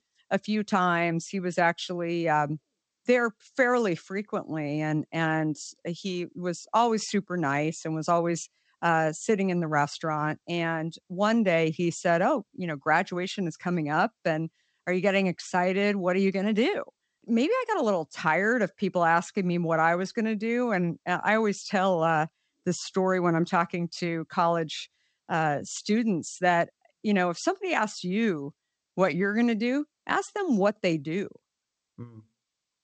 a few times. He was actually, um, they fairly frequently, and and he was always super nice, and was always uh, sitting in the restaurant. And one day he said, "Oh, you know, graduation is coming up, and are you getting excited? What are you gonna do?" Maybe I got a little tired of people asking me what I was gonna do, and I always tell uh, this story when I'm talking to college uh, students that you know, if somebody asks you what you're gonna do, ask them what they do. Mm-hmm.